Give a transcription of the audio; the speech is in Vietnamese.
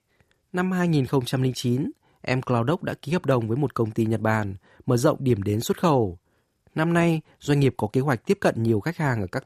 Năm 2009, Em Cloudoc đã ký hợp đồng với một công ty Nhật Bản mở rộng điểm đến xuất khẩu. Năm nay, doanh nghiệp có kế hoạch tiếp cận nhiều khách hàng ở các